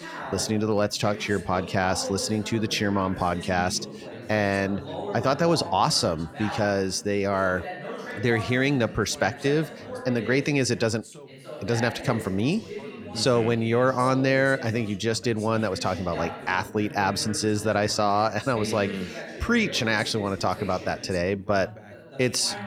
listening to the Let's Talk Cheer podcast, listening to the Cheer Mom podcast. And I thought that was awesome because they are. They're hearing the perspective and the great thing is it doesn't it doesn't have to come from me. Mm-hmm. so when you're on there, I think you just did one that was talking about like athlete absences that I saw and I was mm-hmm. like, preach and I actually want to talk about that today but it's